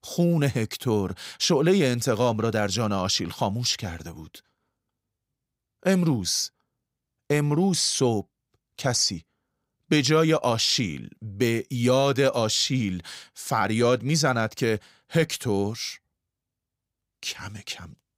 خون هکتور شعله انتقام را در جان آشیل خاموش کرده بود امروز امروز صبح کسی به جای آشیل به یاد آشیل فریاد میزند که هکتور کمه کم کم